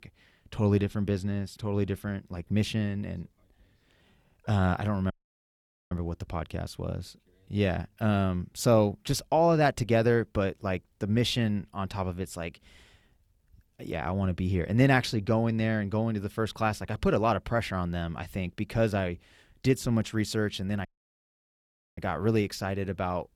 a totally different business, totally different like mission. And uh, I don't remember what the podcast was. Yeah. Um, so just all of that together, but like the mission on top of it's like, yeah, I want to be here. And then actually going there and going to the first class, like I put a lot of pressure on them, I think, because I did so much research and then i got really excited about